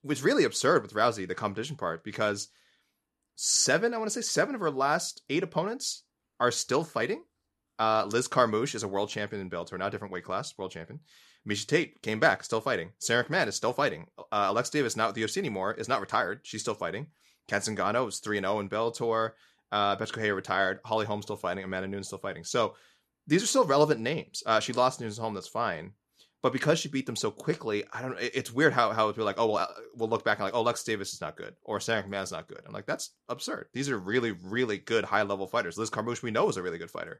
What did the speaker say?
which was really absurd with Rousey, the competition part because seven I want to say seven of her last eight opponents are still fighting. Uh, Liz Carmouche is a world champion in Bellator now, different weight class. World champion. Misha Tate came back, still fighting. Sarah McMann is still fighting. Uh, Alex Davis not with the UFC anymore, is not retired. She's still fighting. Katzen Gano is three zero in Bellator. Uh, Betscoheira retired. Holly Holm still fighting. Amanda Nunes still fighting. So these are still relevant names. Uh, she lost Noon's home, That's fine. But because she beat them so quickly, I don't. Know, it's weird how how people are like, oh, well, we'll look back and like, oh, Lex Davis is not good, or Sarah McMann is not good. I'm like, that's absurd. These are really, really good high level fighters. Liz Carmouche, we know, is a really good fighter.